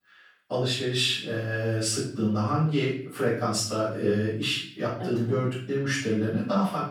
alışveriş e, sıktığında hangi frekansta e, iş yaptığını gördükleri müşterilerine daha